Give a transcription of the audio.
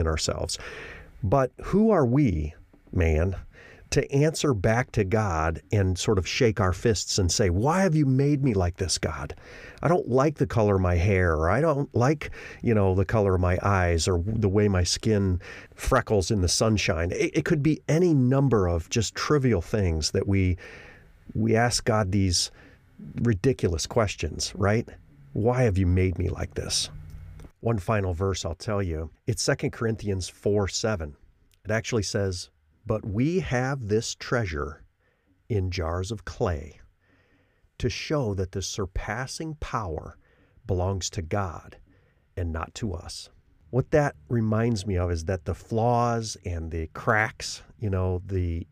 in ourselves. But who are we, man? To answer back to God and sort of shake our fists and say, Why have you made me like this, God? I don't like the color of my hair, or I don't like, you know, the color of my eyes or the way my skin freckles in the sunshine. It, it could be any number of just trivial things that we we ask God these ridiculous questions, right? Why have you made me like this? One final verse I'll tell you. It's 2 Corinthians 4 7. It actually says but we have this treasure in jars of clay to show that the surpassing power belongs to god and not to us what that reminds me of is that the flaws and the cracks you know the